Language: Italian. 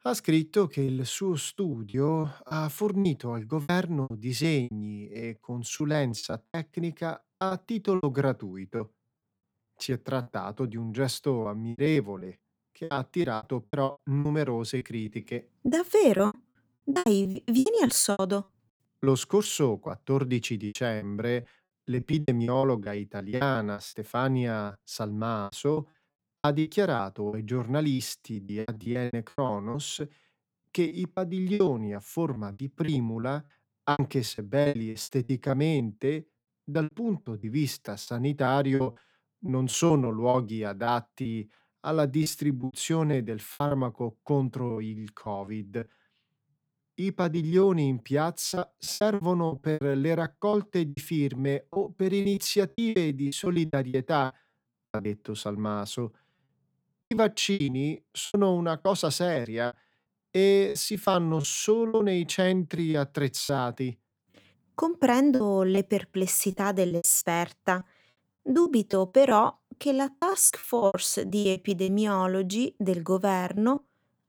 ha scritto che il suo studio ha fornito al governo disegni e consulenza tecnica a titolo gratuito. Si è trattato di un gesto ammirevole che ha attirato però numerose critiche. Davvero? Dai, vieni al sodo. Lo scorso 14 dicembre l'epidemiologa italiana Stefania Salmaso ha dichiarato ai giornalisti di ADN Cronos che i padiglioni a forma di primula, anche se belli esteticamente, dal punto di vista sanitario, non sono luoghi adatti alla distribuzione del farmaco contro il covid. I padiglioni in piazza servono per le raccolte di firme o per iniziative di solidarietà, ha detto Salmaso. I vaccini sono una cosa seria e si fanno solo nei centri attrezzati. Comprendo le perplessità dell'esperta. Dubito però che la task force di epidemiologi del governo